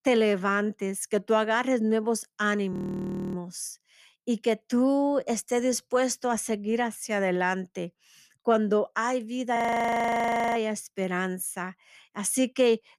te levantes, que tú agarres nuevos ánimos. Y que tú estés dispuesto a seguir hacia adelante cuando hay vida y esperanza. Así que